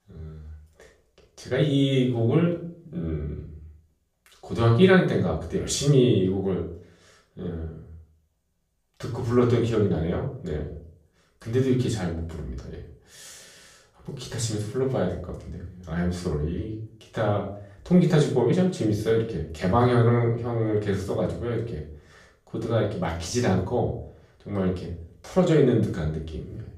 제가 이 곡을, 음, 고등학교 1학년 때인가 그때 열심히 이 곡을, 음, 듣고 불렀던 기억이 나네요. 네. 근데도 이렇게 잘못 부릅니다. 예. 뭐 기타 치면서 풀러 봐야 될것 같은데. I'm Sorry 기타 통 기타 주법이 참 재밌어 이렇게 개방형을 형을 계속 써가지고요 이렇게 코드가 이렇게 막히질 않고 정말 이렇게 풀어져 있는 듯한 느낌.